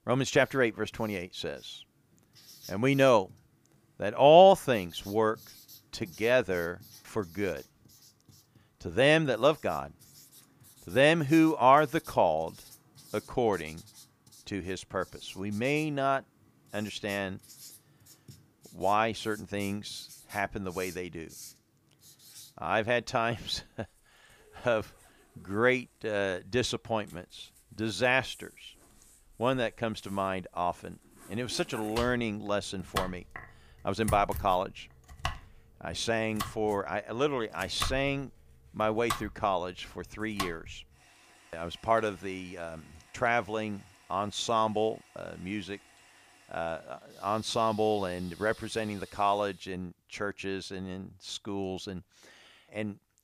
Romans chapter 8, verse 28 says. And we know that all things work together for good to them that love God, to them who are the called according to his purpose. We may not understand why certain things happen the way they do. I've had times of great disappointments, disasters, one that comes to mind often. And it was such a learning lesson for me. I was in Bible College. I sang for I literally I sang my way through college for three years. I was part of the um, traveling ensemble, uh, music uh, ensemble and representing the college in churches and in schools. and and